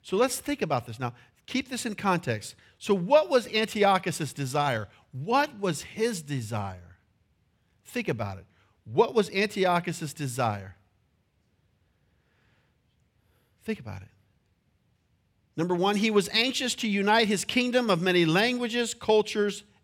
So let's think about this now. Keep this in context. So, what was Antiochus' desire? What was his desire? Think about it. What was Antiochus' desire? Think about it. Number one, he was anxious to unite his kingdom of many languages, cultures,